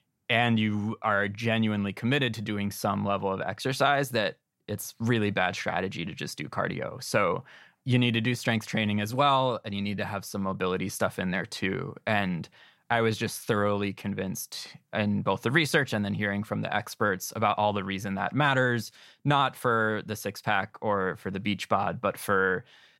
and you are genuinely committed to doing some level of exercise that it's really bad strategy to just do cardio so you need to do strength training as well and you need to have some mobility stuff in there too and I was just thoroughly convinced in both the research and then hearing from the experts about all the reason that matters, not for the six pack or for the beach bod, but for,